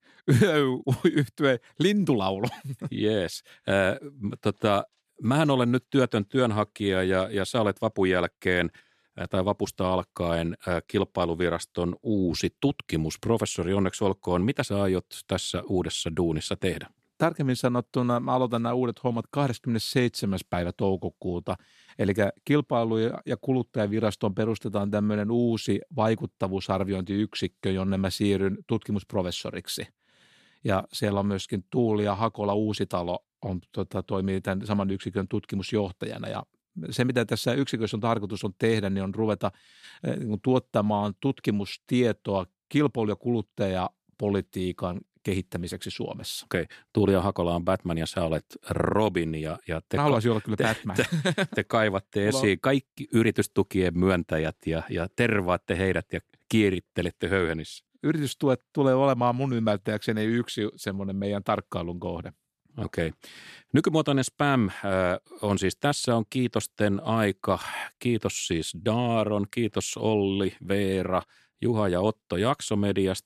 yhtyä lintulaulu. Jees. Tota, mähän olen nyt työtön työnhakija ja, ja sä olet vapun jälkeen tai vapusta alkaen kilpailuviraston uusi tutkimusprofessori. Onneksi olkoon, mitä sä aiot tässä uudessa duunissa tehdä? Tarkemmin sanottuna mä aloitan nämä uudet hommat 27. päivä toukokuuta. Eli kilpailu- ja kuluttajavirastoon perustetaan tämmöinen uusi vaikuttavuusarviointiyksikkö, jonne mä siirryn tutkimusprofessoriksi. Ja siellä on myöskin Tuuli ja Hakola talo on, tota, toimii tämän saman yksikön tutkimusjohtajana. Ja se, mitä tässä yksikössä on tarkoitus on tehdä, niin on ruveta niin tuottamaan tutkimustietoa kilpailu- ja kuluttajapolitiikan kehittämiseksi Suomessa. Okei, okay. Tuuli ja Hakola on Batman ja sä olet Robin. Ja, ja te haluaisin ka- olla kyllä Batman. Te, te, te, kaivatte esiin kaikki yritystukien myöntäjät ja, ja, tervaatte heidät ja kierittelette höyhenissä. Yritystuet tulee olemaan mun ymmärtäjäkseni yksi semmoinen meidän tarkkailun kohde. Okei. No. Okay. Nykymuotoinen spam äh, on siis tässä on kiitosten aika. Kiitos siis Daaron, kiitos Olli, Veera. Juha ja Otto